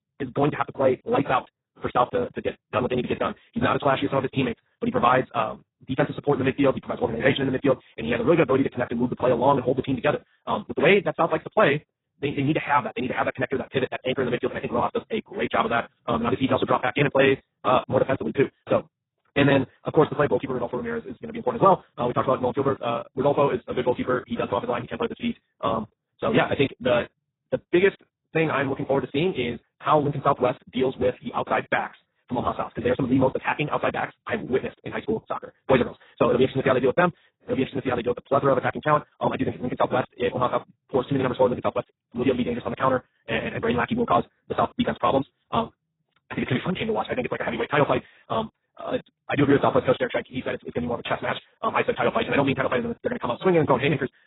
Is going to have to play lights out for South to, to get done what they need to get done. He's not as flashy as some of his teammates, but he provides um, defensive support in the midfield. He provides organization in the midfield, and he has a really good ability to connect and move the play along and hold the team together. Um, with the way that South likes to play, they they need to have that. They need to have that connector, that pivot, that anchor in the midfield. And I think Rojas does a great job of that. Um, and obviously, he can also drop back in and play uh, more defensively, too. So, and then, of course, the play of goalkeeper Rodolfo Ramirez is, is going to be important as well. Uh, we talked about Nolan Fieldbirth. Uh, Rodolfo is a good goalkeeper. He does come off his line, he can play with his feet. Um, so, yeah, I think the the biggest thing I'm looking forward to seeing is how Lincoln Southwest deals with the outside backs. From Omaha South, because they are some of the most attacking outside backs I have witnessed in high school soccer, boys or girls. So it'll be interesting to see how they deal with them. It'll be interesting to see how they deal with the plethora of attacking talent. Um, I do think Lincoln Southwest, if Omaha South pours too many numbers forward, Lincoln Southwest will be able to be dangerous on the counter and and and Braden lackey will cause the South defense problems. Um I think it's gonna be fun game to watch. I think it's like a heavyweight title fight. Um uh, i do agree with southwest coach derek scheik he said it's it's going to be more of a chess match um, i said title fight and i don't mean title fight is that they're going to come out swinging and throwing haymakers